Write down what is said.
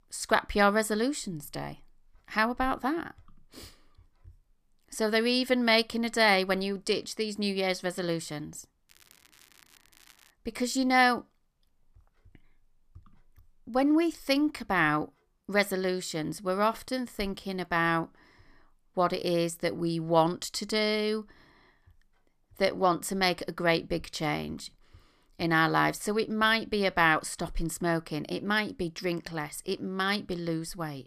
Scrap Your Resolutions Day. How about that? So, they're even making a day when you ditch these New Year's resolutions. Because, you know, when we think about resolutions, we're often thinking about what it is that we want to do, that want to make a great big change in our lives. So, it might be about stopping smoking, it might be drink less, it might be lose